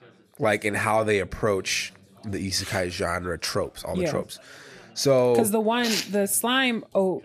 Like in how they approach the isekai genre tropes, all the yeah. tropes. So cuz the one the slime oh